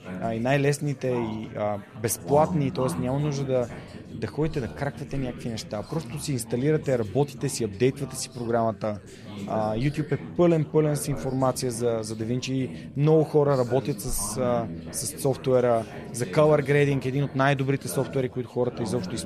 а, и най-лесните и а, безплатни, т.е. няма нужда да, да ходите да краквате някакви неща, просто си инсталирате работите си, апдейтвате си програмата... YouTube е пълен, пълен с информация за, за DaVinci. Много хора работят с, с, софтуера за Color Grading, един от най-добрите софтуери, които хората изобщо